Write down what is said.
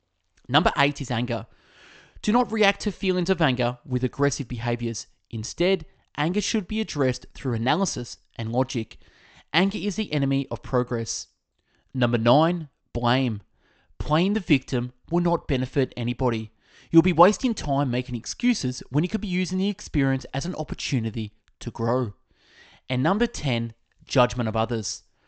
Number eight is anger. Do not react to feelings of anger with aggressive behaviors. Instead, Anger should be addressed through analysis and logic. Anger is the enemy of progress. Number nine, blame. Playing the victim will not benefit anybody. You'll be wasting time making excuses when you could be using the experience as an opportunity to grow. And number ten, judgment of others.